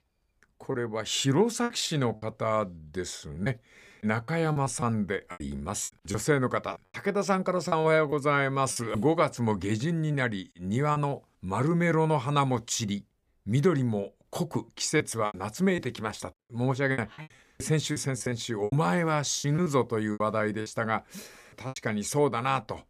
はい、これは弘前市の方ですね中山さんであります女性の方武田さんからさんおはようございます5月も下旬になり庭の丸メロの花も散り緑も濃く季節は夏めいてきました申し訳ない、はい、先週先々週お前は死ぬぞという話題でしたが確かにそうだなと